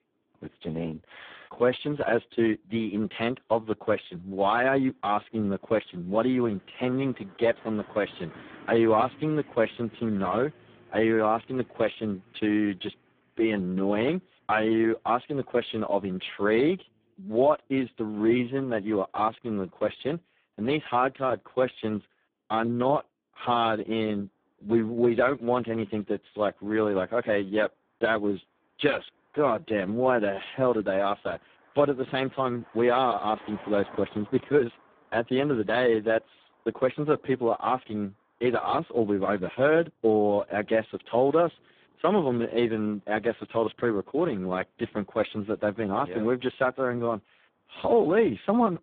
with janine. questions as to the intent of the question. why are you asking the question? what are you intending to get from the question? are you asking the question to know? are you asking the question to just be annoying? are you asking the question of intrigue? what is the reason that you are asking the question? and these hard card questions are not hard in we, we don't want anything that's like really like, okay, yep, that was just goddamn. Why the hell did they ask that? But at the same time, we are asking for those questions because at the end of the day, that's the questions that people are asking either us or we've overheard or our guests have told us. Some of them, even our guests have told us pre recording, like different questions that they've been asked. Yeah. And we've just sat there and gone, holy, someone